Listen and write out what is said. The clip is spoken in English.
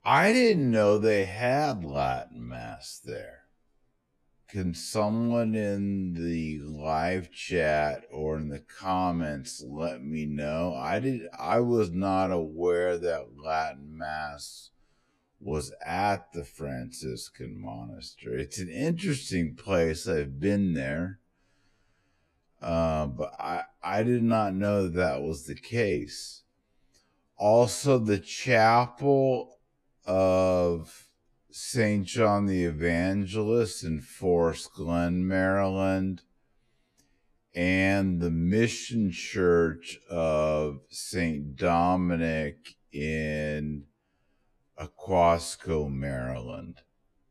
I didn't know they had Latin Mass there. Can someone in the live chat or in the comments let me know? I did. I was not aware that Latin Mass was at the Franciscan Monastery. It's an interesting place. I've been there, uh, but I, I did not know that, that was the case. Also, the Chapel of St. John the Evangelist in Forest Glen, Maryland, and the Mission Church of St. Dominic in Aquasco, Maryland.